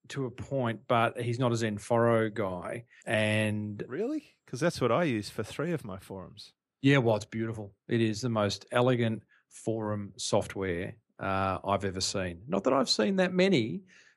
to a point, but he's not a Zenforo guy. and Really? Because that's what I use for three of my forums yeah well it's beautiful it is the most elegant forum software uh, i've ever seen not that i've seen that many